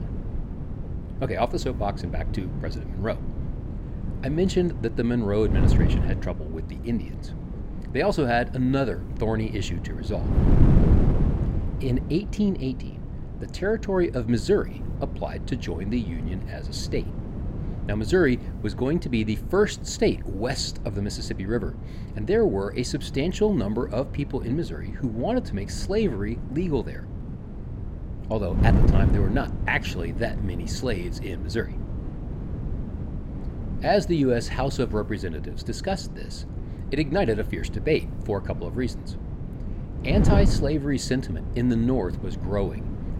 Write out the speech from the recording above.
Okay, off the soapbox and back to President Monroe. I mentioned that the Monroe administration had trouble with the Indians. They also had another thorny issue to resolve. In 1818, the territory of Missouri applied to join the Union as a state. Now, Missouri was going to be the first state west of the Mississippi River, and there were a substantial number of people in Missouri who wanted to make slavery legal there. Although, at the time, there were not actually that many slaves in Missouri. As the U.S. House of Representatives discussed this, it ignited a fierce debate for a couple of reasons. Anti slavery sentiment in the North was growing,